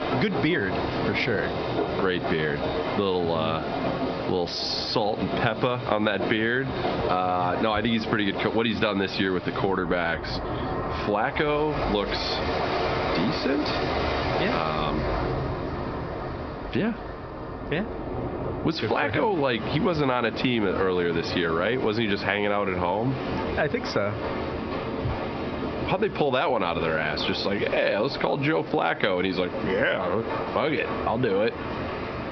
Good beard, for sure. Great beard. Little, mm-hmm. uh. A little salt and pepper on that beard uh no i think he's pretty good co- what he's done this year with the quarterbacks flacco looks decent yeah um yeah yeah was good flacco like he wasn't on a team earlier this year right wasn't he just hanging out at home i think so how'd they pull that one out of their ass just like hey let's call joe flacco and he's like yeah fuck it i'll do it